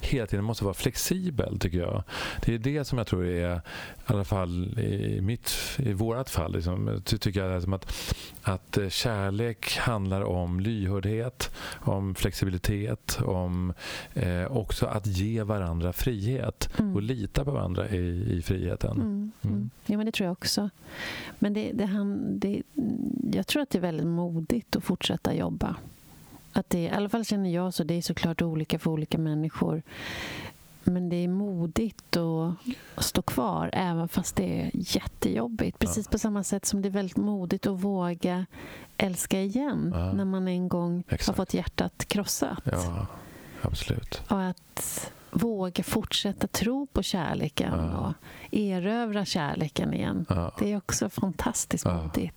hela tiden måste vara flexibel, tycker jag. Det är det som jag tror är, i alla fall i, i vårt fall, liksom, tycker jag, liksom att, att kärlek handlar om lyhördhet, om flexibilitet, om eh, också att ge varandra frihet mm. och lita på varandra i, i friheten. Mm. Mm. Jo, ja, men det tror jag också. Men det, det han, det, jag tror att det är väldigt modigt att fortsätta jobba. Att det, I alla fall känner jag så. Det är såklart olika för olika människor. Men det är modigt att stå kvar, även fast det är jättejobbigt. Precis ja. på samma sätt som det är väldigt modigt att våga älska igen ja. när man en gång Exakt. har fått hjärtat krossat. Ja, absolut. Och att våga fortsätta tro på kärleken. Ja. Då. Erövra kärleken igen. Ja. Det är också